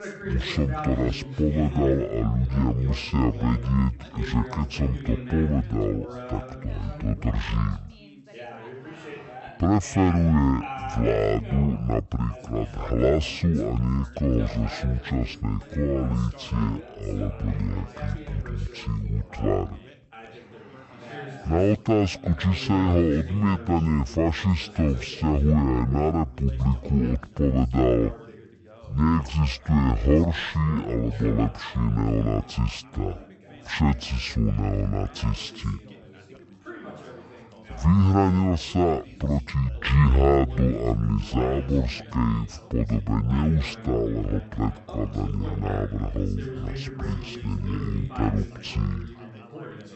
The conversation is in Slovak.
Už som to raz povedal a ľudia musia vedieť, že keď som to povedal, tak to aj dodržím. Preferuje vládu napríklad hlasu a niekoho zo súčasnej koalície alebo nejaký budúci útvar. Na otázku, či sa jeho odmietanie fašistov vzťahuje aj na republiku, odpovedal, neexistuje horší alebo lepší neonacista. Všetci sú neonacisti. Vyhranil sa proti džihádu Anny Záborskej v podobe neustáleho predkladania návrhov na sprísnenie interrupcií.